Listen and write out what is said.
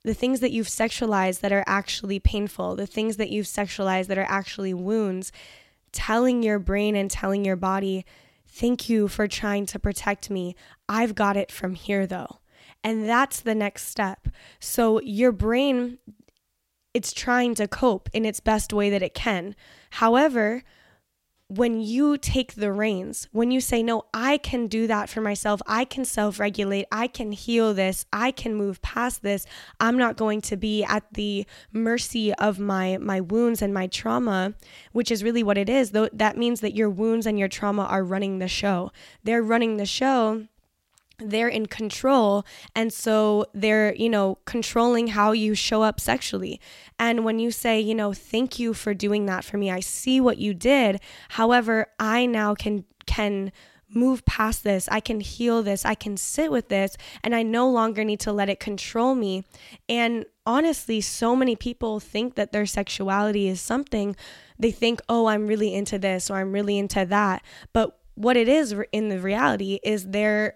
the things that you've sexualized that are actually painful, the things that you've sexualized that are actually wounds, telling your brain and telling your body, thank you for trying to protect me. I've got it from here though. And that's the next step. So your brain, it's trying to cope in its best way that it can. However, when you take the reins, when you say, No, I can do that for myself, I can self regulate, I can heal this, I can move past this, I'm not going to be at the mercy of my, my wounds and my trauma, which is really what it is. That means that your wounds and your trauma are running the show. They're running the show they're in control and so they're you know controlling how you show up sexually and when you say you know thank you for doing that for me i see what you did however i now can can move past this i can heal this i can sit with this and i no longer need to let it control me and honestly so many people think that their sexuality is something they think oh i'm really into this or i'm really into that but what it is in the reality is they're